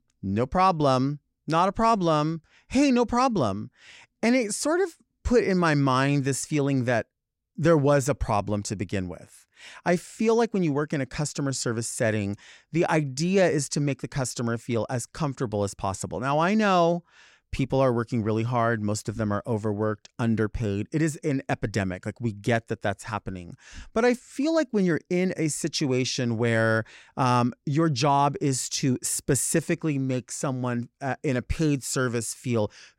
No problem. Not a problem. Hey, no problem. And it sort of put in my mind this feeling that. There was a problem to begin with. I feel like when you work in a customer service setting, the idea is to make the customer feel as comfortable as possible. Now, I know people are working really hard. Most of them are overworked, underpaid. It is an epidemic. Like, we get that that's happening. But I feel like when you're in a situation where um, your job is to specifically make someone uh, in a paid service feel